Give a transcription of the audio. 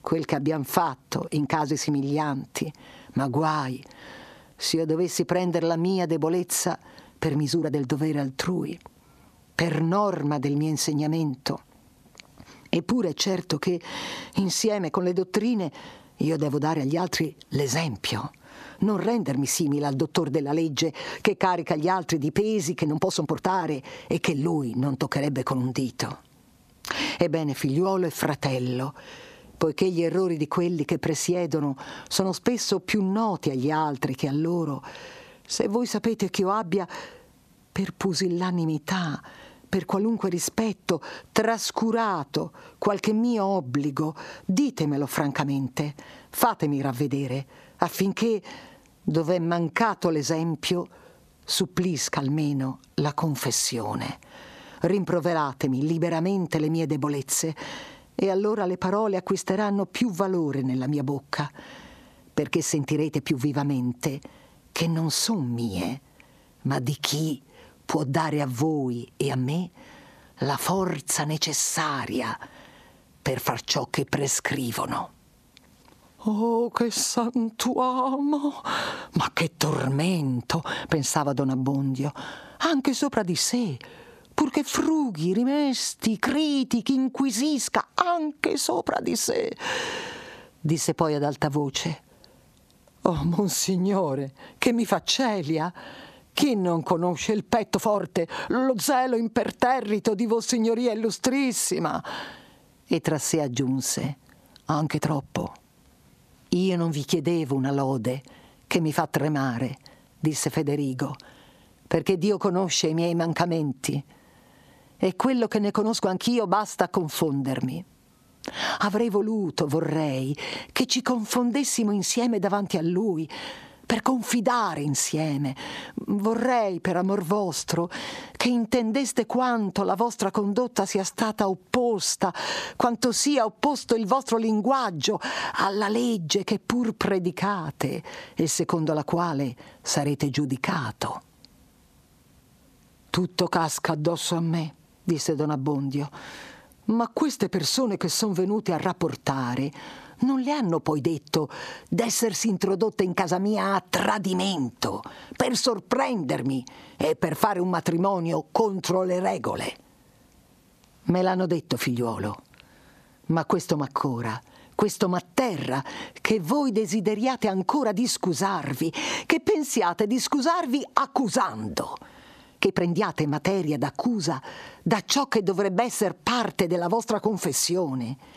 quel che abbiamo fatto in casi similianti. Ma guai, se io dovessi prendere la mia debolezza per misura del dovere altrui, per norma del mio insegnamento. Eppure è certo che, insieme con le dottrine, io devo dare agli altri l'esempio, non rendermi simile al dottor della legge che carica gli altri di pesi che non possono portare e che lui non toccherebbe con un dito. Ebbene, figliuolo e fratello, poiché gli errori di quelli che presiedono sono spesso più noti agli altri che a loro, se voi sapete che io abbia, per pusillanimità, per qualunque rispetto, trascurato qualche mio obbligo. Ditemelo francamente, fatemi ravvedere affinché, dove è mancato l'esempio, supplisca almeno la confessione. Rimproveratemi liberamente le mie debolezze e allora le parole acquisteranno più valore nella mia bocca, perché sentirete più vivamente che non sono mie, ma di chi può dare a voi e a me la forza necessaria. Per far ciò che prescrivono. Oh, che sant'uomo! Ma che tormento! pensava Don Abbondio. Anche sopra di sé! Purché frughi, rimesti, critichi, inquisisca, anche sopra di sé! disse poi ad alta voce: Oh, Monsignore, che mi fa celia! Chi non conosce il petto forte, lo zelo imperterrito di Vostra Signoria Illustrissima! e tra sé aggiunse anche troppo io non vi chiedevo una lode che mi fa tremare disse federigo perché dio conosce i miei mancamenti e quello che ne conosco anch'io basta a confondermi avrei voluto vorrei che ci confondessimo insieme davanti a lui per confidare insieme vorrei per amor vostro che intendeste quanto la vostra condotta sia stata opposta, quanto sia opposto il vostro linguaggio alla legge che pur predicate e secondo la quale sarete giudicato. Tutto casca addosso a me, disse Don Abbondio. Ma queste persone che sono venute a rapportare, non le hanno poi detto d'essersi introdotte in casa mia a tradimento, per sorprendermi? e per fare un matrimonio contro le regole. Me l'hanno detto, figliuolo. Ma questo m'accora, questo m'atterra, che voi desideriate ancora di scusarvi, che pensiate di scusarvi accusando, che prendiate materia d'accusa da ciò che dovrebbe essere parte della vostra confessione.